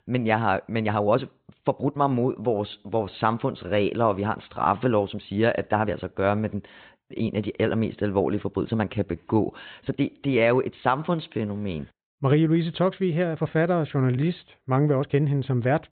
men jeg har, men jeg har jo også forbrudt mig mod vores, vores samfundsregler, og vi har en straffelov, som siger, at der har vi altså at gøre med den, en af de allermest alvorlige forbrydelser, man kan begå. Så det, det er jo et samfundsfænomen. Marie Louise Toksvig her er forfatter og journalist. Mange vil også kende hende som vært